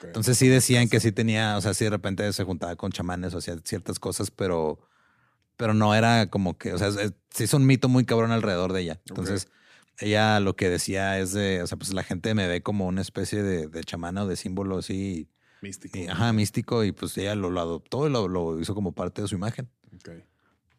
Entonces, sí decían que sí tenía, o sea, si sí de repente se juntaba con chamanes o hacía ciertas cosas, pero pero no era como que, o sea, se hizo un mito muy cabrón alrededor de ella. Entonces, okay. ella lo que decía es de, o sea, pues la gente me ve como una especie de chamano, de, de símbolo así místico, y pues ella lo, lo adoptó y lo, lo hizo como parte de su imagen. Okay.